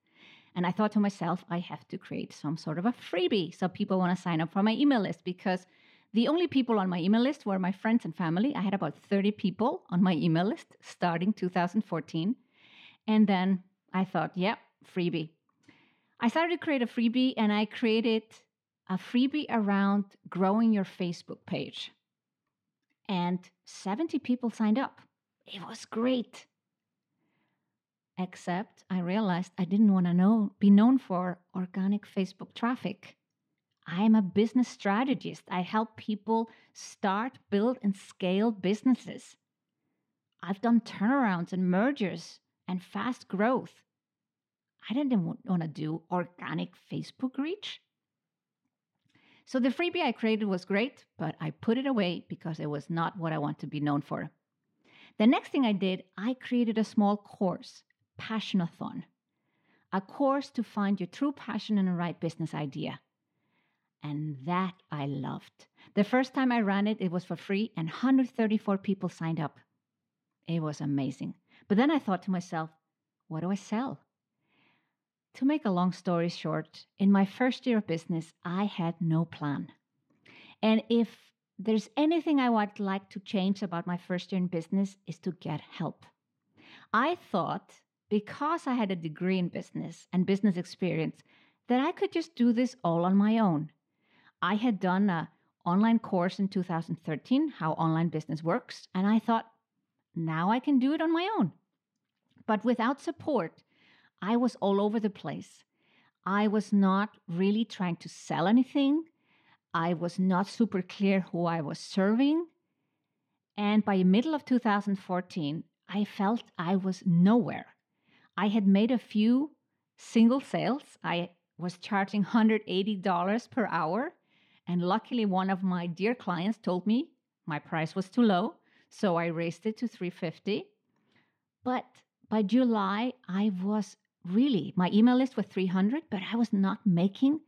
And I thought to myself, I have to create some sort of a freebie so people want to sign up for my email list because the only people on my email list were my friends and family. I had about 30 people on my email list starting 2014. And then I thought, yep, freebie. I started to create a freebie and I created a freebie around growing your Facebook page. And 70 people signed up. It was great. Except I realized I didn't want to know, be known for organic Facebook traffic. I am a business strategist. I help people start, build, and scale businesses. I've done turnarounds and mergers and fast growth. I didn't even want to do organic Facebook reach. So the freebie I created was great, but I put it away because it was not what I want to be known for. The next thing I did, I created a small course passionathon a course to find your true passion and the right business idea and that i loved the first time i ran it it was for free and 134 people signed up it was amazing but then i thought to myself what do i sell to make a long story short in my first year of business i had no plan and if there's anything i would like to change about my first year in business is to get help i thought because I had a degree in business and business experience, that I could just do this all on my own. I had done an online course in 2013, how online business works, and I thought, now I can do it on my own. But without support, I was all over the place. I was not really trying to sell anything. I was not super clear who I was serving. And by the middle of 2014, I felt I was nowhere i had made a few single sales i was charging $180 per hour and luckily one of my dear clients told me my price was too low so i raised it to $350 but by july i was really my email list was 300 but i was not making